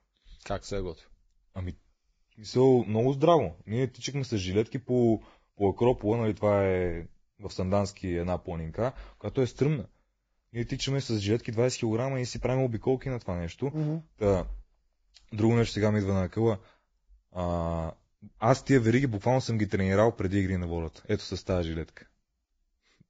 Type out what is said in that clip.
Как се е готвил? Ами, мисъл много здраво. Ние тичахме с жилетки по, по Акропола, нали, това е в Сандански една планинка, която е стръмна. Ние тичаме с жилетки 20 кг и си правим обиколки на това нещо. Mm-hmm. Та, Друго нещо сега ми идва на къла. Аз тия вериги буквално съм ги тренирал преди игри на волата. Ето с тази жилетка.